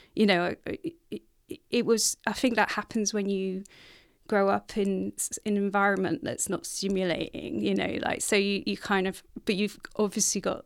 you know. It, it, it was I think that happens when you grow up in, in an environment that's not stimulating, you know. Like so you you kind of but you've obviously got